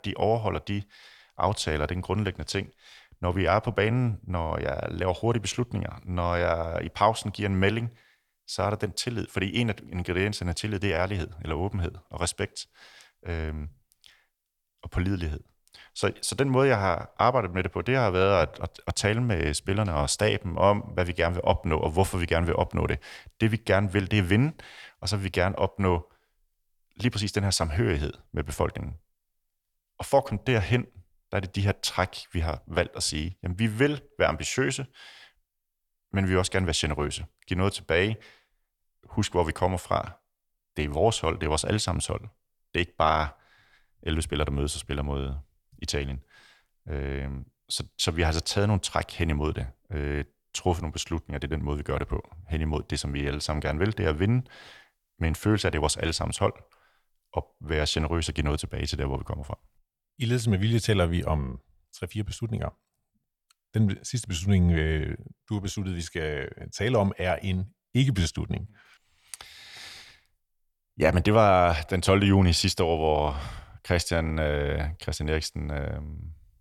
de overholder de aftaler. den er grundlæggende ting når vi er på banen, når jeg laver hurtige beslutninger, når jeg i pausen giver en melding, så er der den tillid. Fordi en af ingredienserne af tillid det er ærlighed, eller åbenhed, og respekt, øh, og pålidelighed. Så, så den måde, jeg har arbejdet med det på, det har været at, at, at tale med spillerne og staben om, hvad vi gerne vil opnå, og hvorfor vi gerne vil opnå det. Det vi gerne vil, det er vinde, og så vil vi gerne opnå lige præcis den her samhørighed med befolkningen. Og for at derhen. Der er det de her træk, vi har valgt at sige. Jamen, vi vil være ambitiøse, men vi vil også gerne være generøse. Giv noget tilbage. Husk, hvor vi kommer fra. Det er vores hold. Det er vores allesammens hold. Det er ikke bare 11 spillere, der mødes og spiller mod Italien. Øh, så, så vi har så altså taget nogle træk hen imod det. Øh, truffet nogle beslutninger. Det er den måde, vi gør det på. Hen imod det, som vi alle sammen gerne vil. Det er at vinde med en følelse af, at det er vores allesammens hold. Og være generøse og give noget tilbage til der, hvor vi kommer fra. I ledelse med vilje taler vi om tre 4 beslutninger. Den sidste beslutning, du har besluttet, vi skal tale om, er en ikke-beslutning. Ja, men det var den 12. juni sidste år, hvor Christian, Christian Eriksen